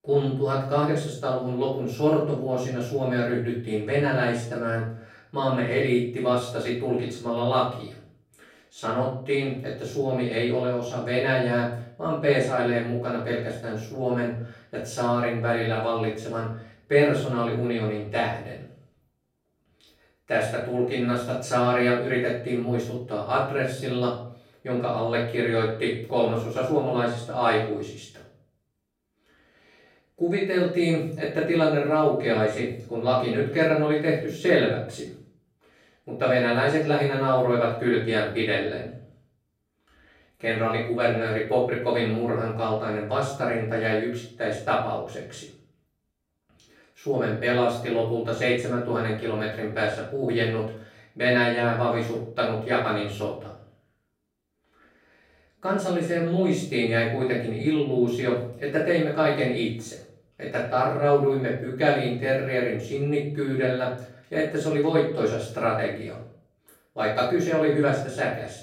Kun 1800-luvun lopun sortovuosina Suomea ryhdyttiin venäläistämään, maamme eliitti vastasi tulkitsemalla lakia. Sanottiin, että Suomi ei ole osa Venäjää, vaan peesailee mukana pelkästään Suomen ja Tsaarin välillä vallitsevan personaaliunionin tähden. Tästä tulkinnasta tsaaria yritettiin muistuttaa adressilla, jonka allekirjoitti kolmasosa suomalaisista aikuisista. Kuviteltiin, että tilanne raukeaisi, kun laki nyt kerran oli tehty selväksi, mutta venäläiset lähinnä nauroivat kylkiään pidellen. Kenraalikuvernööri Poprikovin murhan kaltainen vastarinta jäi yksittäistapaukseksi. Suomen pelasti lopulta 7000 kilometrin päässä puhjennut, Venäjää vavisuttanut Japanin sota. Kansalliseen muistiin jäi kuitenkin illuusio, että teimme kaiken itse, että tarrauduimme pykäliin terrierin sinnikkyydellä ja että se oli voittoisa strategia, vaikka kyse oli hyvästä